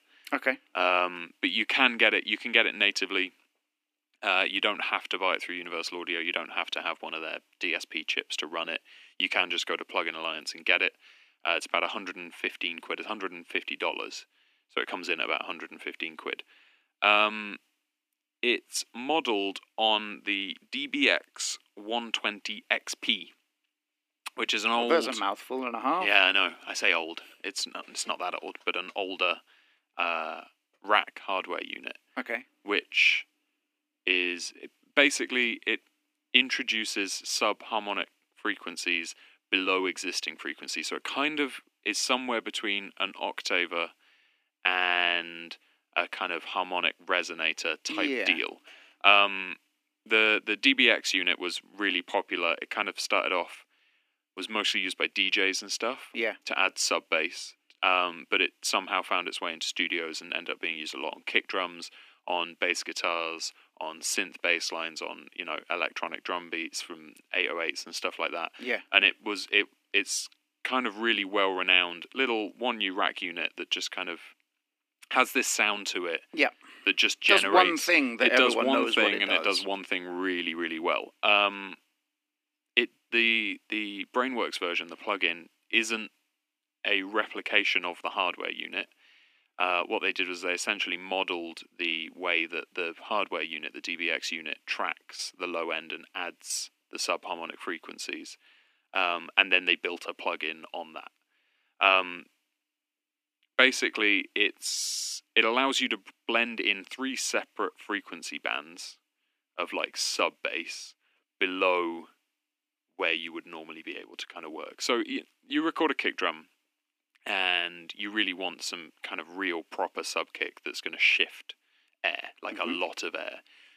Okay. Um, but you can get it. You can get it natively. Uh, you don't have to buy it through Universal Audio. You don't have to have one of their DSP chips to run it. You can just go to Plug In Alliance and get it. Uh, it's about one hundred and fifteen quid. It's one hundred and fifty dollars. So it comes in at about one hundred and fifteen quid. Um, it's modelled on the DBX. 120 xp which is an oh, old a mouthful and a half yeah i know i say old it's not, it's not that old but an older uh rack hardware unit okay which is it, basically it introduces subharmonic frequencies below existing frequencies so it kind of is somewhere between an octave and a kind of harmonic resonator type yeah. deal um the the D B X unit was really popular. It kind of started off was mostly used by DJs and stuff. Yeah. To add sub bass. Um, but it somehow found its way into studios and ended up being used a lot on kick drums, on bass guitars, on synth bass lines, on, you know, electronic drum beats from eight oh eights and stuff like that. Yeah. And it was it it's kind of really well renowned, little one new rack unit that just kind of has this sound to it yep yeah. that just generates just one thing that it does everyone one knows thing what it and does. it does one thing really really well um, It the, the brainworks version the plugin isn't a replication of the hardware unit uh, what they did was they essentially modeled the way that the hardware unit the dbx unit tracks the low end and adds the subharmonic frequencies um, and then they built a plugin on that um, basically it's it allows you to blend in three separate frequency bands of like sub bass below where you would normally be able to kind of work so you, you record a kick drum and you really want some kind of real proper sub kick that's going to shift air like mm-hmm. a lot of air